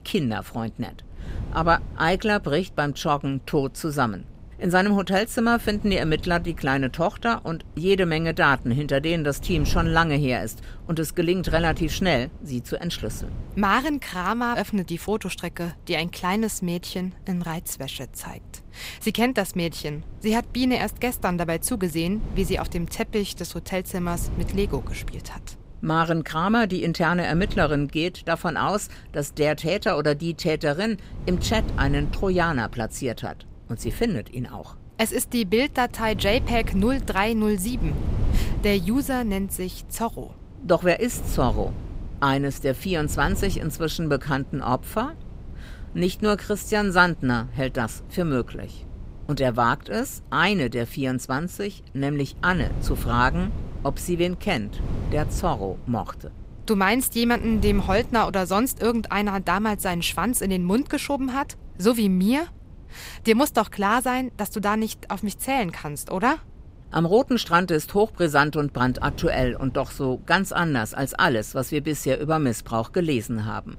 Kinderfreund nennt. Aber Eikler bricht beim Joggen tot zusammen. In seinem Hotelzimmer finden die Ermittler die kleine Tochter und jede Menge Daten, hinter denen das Team schon lange her ist. Und es gelingt relativ schnell, sie zu entschlüsseln. Maren Kramer öffnet die Fotostrecke, die ein kleines Mädchen in Reizwäsche zeigt. Sie kennt das Mädchen. Sie hat Biene erst gestern dabei zugesehen, wie sie auf dem Teppich des Hotelzimmers mit Lego gespielt hat. Maren Kramer, die interne Ermittlerin, geht davon aus, dass der Täter oder die Täterin im Chat einen Trojaner platziert hat. Und sie findet ihn auch. Es ist die Bilddatei JPEG 0307. Der User nennt sich Zorro. Doch wer ist Zorro? Eines der 24 inzwischen bekannten Opfer? Nicht nur Christian Sandner hält das für möglich. Und er wagt es, eine der 24, nämlich Anne, zu fragen, ob sie wen kennt, der Zorro mochte. Du meinst jemanden, dem Holdner oder sonst irgendeiner damals seinen Schwanz in den Mund geschoben hat, so wie mir? Dir muss doch klar sein, dass du da nicht auf mich zählen kannst, oder? Am Roten Strand ist hochbrisant und brandaktuell und doch so ganz anders als alles, was wir bisher über Missbrauch gelesen haben.